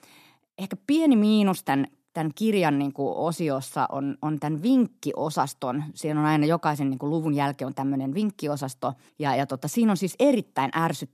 Ehkä pieni miinus tän tämän kirjan niin osiossa on, on tämän vinkkiosaston. Siinä on aina jokaisen niin luvun jälkeen on tämmöinen vinkkiosasto. Ja, ja tota, siinä on siis erittäin